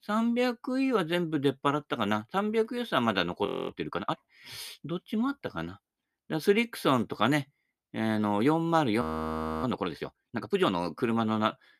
。300E は全部出っ払ったかな ?300S はまだ残ってるかなあ、どっちもあったかなスリックソンとかね、えー、の404の頃ですよ。なんか、プジョーの車のな